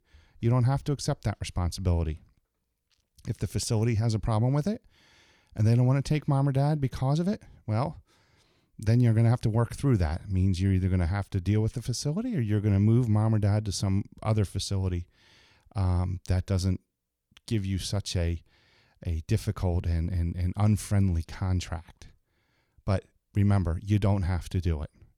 you don't have to accept that responsibility if the facility has a problem with it and they don't want to take mom or dad because of it well then you're going to have to work through that it means you're either going to have to deal with the facility or you're going to move mom or dad to some other facility um, that doesn't give you such a, a difficult and, and, and unfriendly contract but remember you don't have to do it